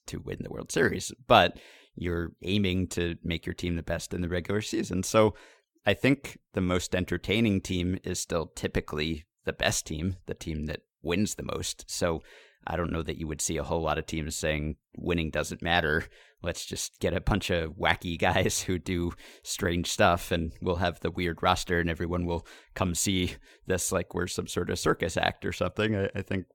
to win the World Series. But you're aiming to make your team the best in the regular season. So I think the most entertaining team is still typically the best team, the team that wins the most. So I don't know that you would see a whole lot of teams saying winning doesn't matter. Let's just get a bunch of wacky guys who do strange stuff and we'll have the weird roster and everyone will come see this like we're some sort of circus act or something. I think